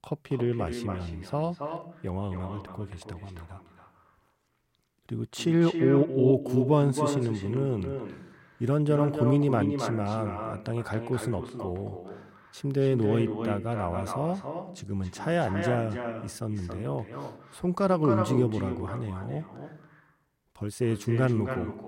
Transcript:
커피를 마시면서 영화 음악을 듣고 계시다고 합니다. 그리고 7559번 쓰시는 분은 이런저런 고민이 많지만 마땅히 갈 곳은 없고 침대에 누워 있다가 나와서 지금은 차에 앉아 있었는데요 손가락을 움직여 보라고 하네요 벌새의 중간 로고